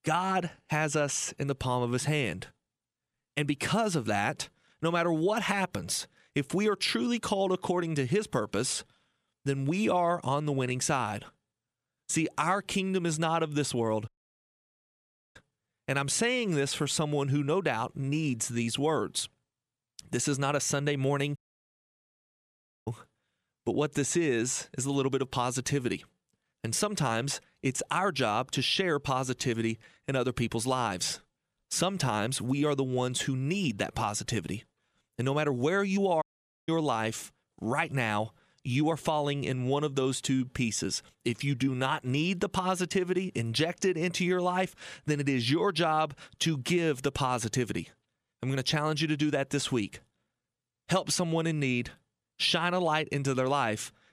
God has us in the palm of his hand. And because of that, no matter what happens, if we are truly called according to his purpose, then we are on the winning side. See, our kingdom is not of this world, And I'm saying this for someone who no doubt needs these words. This is not a Sunday morning but what this is, is a little bit of positivity. And sometimes it's our job to share positivity in other people's lives. Sometimes we are the ones who need that positivity. And no matter where you are your life right now, you are falling in one of those two pieces. If you do not need the positivity injected into your life, then it is your job to give the positivity. I'm gonna challenge you to do that this week. Help someone in need, shine a light into their life,